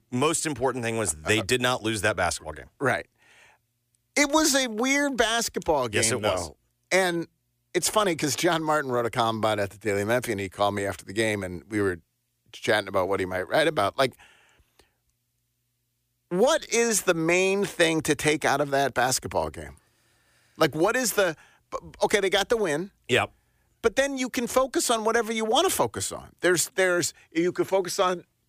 most important thing was they did not lose that basketball game. Right. It was a weird basketball game. Yes, it though. was. And it's funny cuz John Martin wrote a column about it at the Daily Memphis and he called me after the game and we were chatting about what he might write about like what is the main thing to take out of that basketball game? Like, what is the, okay, they got the win. Yep. But then you can focus on whatever you want to focus on. There's, there's, you can focus on,